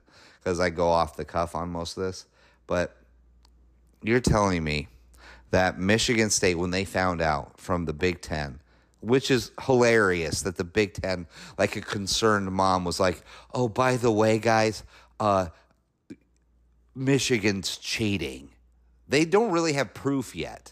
I go off the cuff on most of this. But you're telling me that Michigan State, when they found out from the Big Ten, which is hilarious that the Big Ten, like a concerned mom, was like, oh, by the way, guys, uh, Michigan's cheating. They don't really have proof yet,